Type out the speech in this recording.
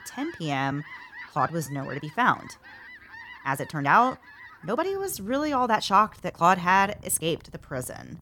10 p.m., Claude was nowhere to be found. As it turned out, nobody was really all that shocked that Claude had escaped the prison.